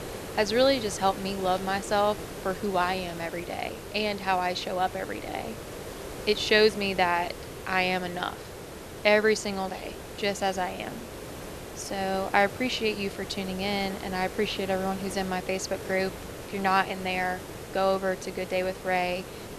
has really just helped me love myself for who I am every day and how I show up every day. It shows me that I am enough every single day, just as I am. So I appreciate you for tuning in and I appreciate everyone who's in my Facebook group. If you're not in there, go over to Good Day with Ray